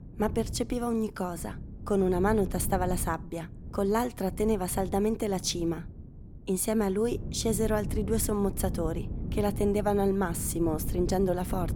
Ma percepiva ogni cosa. Con una mano tastava la sabbia, con l'altra teneva saldamente la cima. Insieme a lui scesero altri due sommozzatori, che la tendevano al massimo, stringendola